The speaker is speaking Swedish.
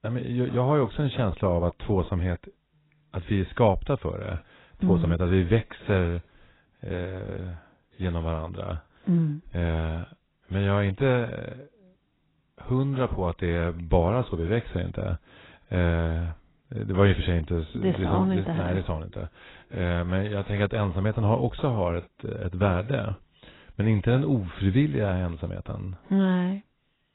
Eh, jag har ju också en känsla av att tvåsamhet, att vi är skapta för det. Tvåsamhet, mm. att vi växer eh, genom varandra. Mm. Eh, men jag är inte hundra på att det är bara så vi växer inte. Eh, det var ju i och för sig inte... Så, det är så det som, inte det, det, nej, det sa hon inte. Eh, men jag tänker att ensamheten har, också har ett, ett värde. Men inte den ofrivilliga ensamheten? Nej.